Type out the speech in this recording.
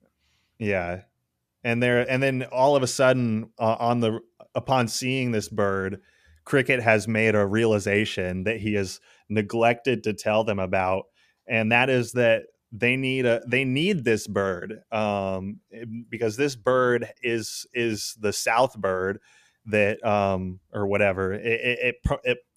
yeah and there and then all of a sudden uh, on the upon seeing this bird Cricket has made a realization that he has neglected to tell them about and that is that they need a they need this bird um because this bird is is the south bird that um or whatever it, it, it, it